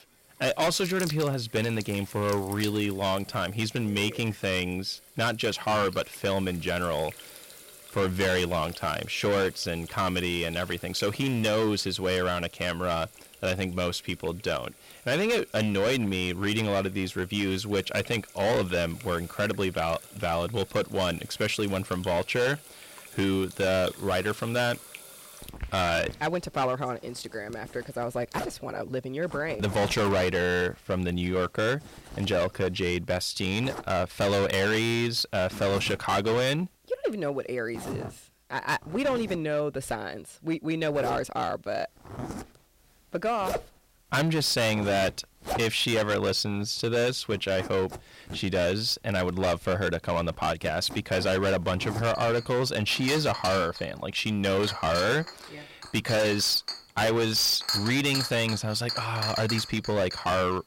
also, Jordan Peele has been in the game for a really long time. He's been making things, not just horror, but film in general, for a very long time, shorts and comedy and everything. So he knows his way around a camera that i think most people don't and i think it annoyed me reading a lot of these reviews which i think all of them were incredibly val- valid we'll put one especially one from vulture who the writer from that uh, i went to follow her on instagram after because i was like i just want to live in your brain the vulture writer from the new yorker angelica jade bastine a fellow aries a fellow chicagoan you don't even know what aries is I, I, we don't even know the signs We we know what ours are but off. I'm just saying that if she ever listens to this, which I hope she does, and I would love for her to come on the podcast because I read a bunch of her articles, and she is a horror fan. Like she knows horror yeah. because I was reading things. And I was like, oh, "Are these people like horror